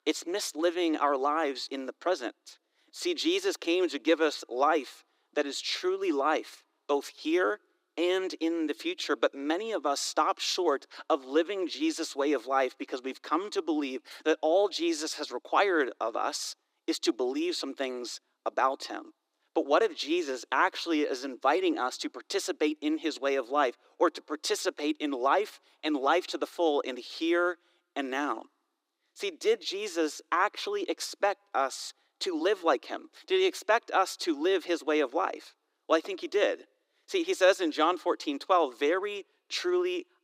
It's misliving our lives in the present. See Jesus came to give us life that is truly life both here and in the future but many of us stop short of living Jesus way of life because we've come to believe that all Jesus has required of us is to believe some things about him but what if Jesus actually is inviting us to participate in his way of life or to participate in life and life to the full in the here and now see did Jesus actually expect us to live like him did he expect us to live his way of life well i think he did See, he says in John 14, 12, very truly